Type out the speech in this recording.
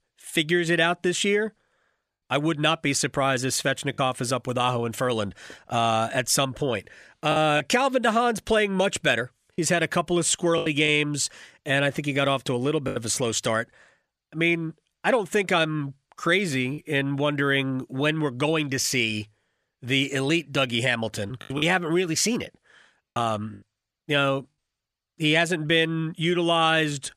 Figures it out this year. I would not be surprised if Svechnikov is up with Aho and Furland uh, at some point. Uh, Calvin DeHans playing much better. He's had a couple of squirrely games, and I think he got off to a little bit of a slow start. I mean, I don't think I'm crazy in wondering when we're going to see the elite Dougie Hamilton because we haven't really seen it. Um, you know, he hasn't been utilized.